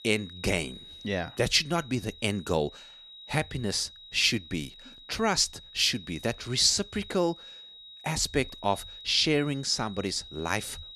end game. Yeah, that should not be the end goal. Happiness should be. Trust should be. That reciprocal aspect of sharing somebody's life